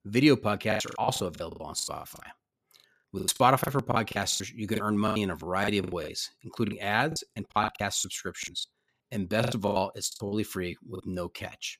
Video podcasts are also available on Spotify with spotify for podcasters you can earn money in a variety of ways including ads and podcast subscriptions and best of all it's totally free with no catch